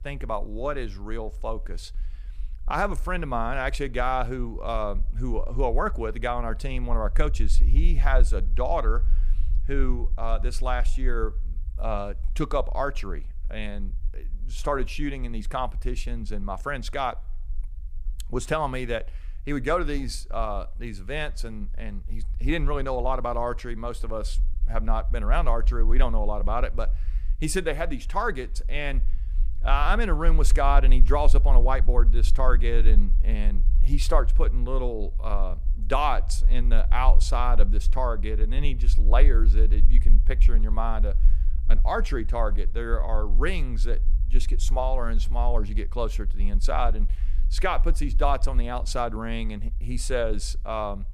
think about what is real focus i have a friend of mine actually a guy who uh, who, who i work with a guy on our team one of our coaches he has a daughter who uh, this last year uh, took up archery and started shooting in these competitions and my friend scott was telling me that he would go to these uh, these events and and he he didn't really know a lot about archery. Most of us have not been around archery. We don't know a lot about it. But he said they had these targets and uh, I'm in a room with Scott and he draws up on a whiteboard this target and and he starts putting little uh, dots in the outside of this target and then he just layers it. If you can picture in your mind a an archery target, there are rings that just get smaller and smaller as you get closer to the inside and Scott puts these dots on the outside ring, and he says,